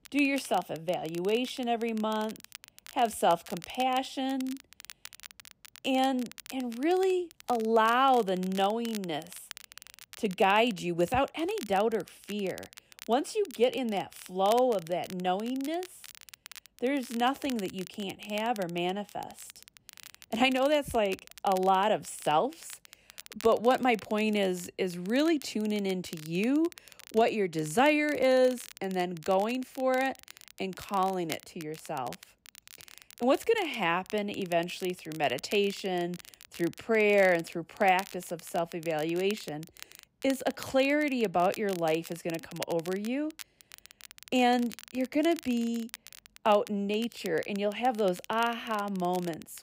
do your self-evaluation every month have self-compassion and and really allow the knowingness to guide you without any doubt or fear once you get in that flow of that knowingness there's nothing that you can't have or manifest. And I know that's like a lot of selfs, but what my point is is really tuning into you, what your desire is, and then going for it and calling it to yourself. And what's going to happen eventually through meditation, through prayer, and through practice of self evaluation is a clarity about your life is going to come over you. And you're going to be. Out in nature, and you'll have those aha moments